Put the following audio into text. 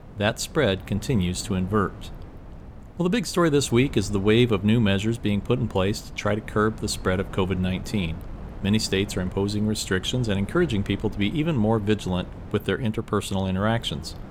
that spread continues to invert. well, the big story this week is the wave of new measures being put in place to try to curb the spread of covid-19. many states are imposing restrictions and encouraging people to be even more vigilant with their interpersonal interactions.